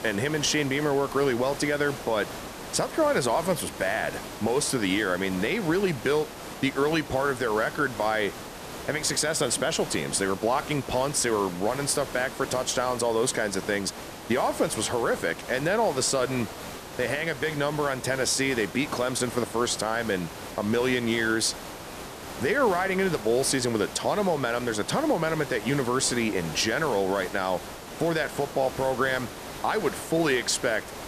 and him and Shane Beamer work really well together. But South Carolina's offense was bad most of the year. I mean, they really built the early part of their record by having success on special teams. They were blocking punts, they were running stuff back for touchdowns, all those kinds of things. The offense was horrific. And then all of a sudden, they hang a big number on Tennessee. They beat Clemson for the first time in a million years. They are riding into the bowl season with a ton of momentum. There's a ton of momentum at that university in general right now for that football program. I would fully expect